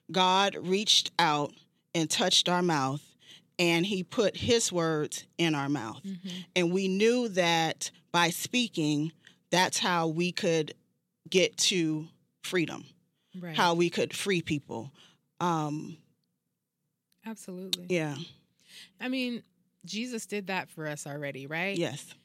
God reached out and touched our mouth, and he put his words in our mouth. Mm-hmm. And we knew that by speaking, that's how we could get to freedom, right. how we could free people. Um, Absolutely. Yeah. I mean, Jesus did that for us already, right? Yes.